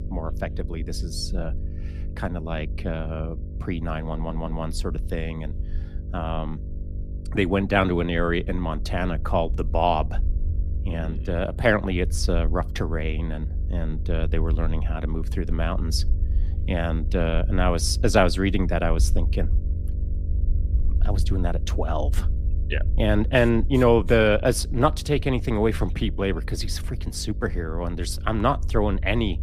more effectively. This is uh, kind of like uh, pre 911 sort of thing. And um, they went down to an area in Montana called the Bob. And uh, apparently it's uh, rough terrain and and uh, they were learning how to move through the mountains And uh, and I was as I was reading that I was thinking I was doing that at 12 yeah and and you know the as not to take anything away from Pete labor because he's a freaking superhero and there's I'm not throwing any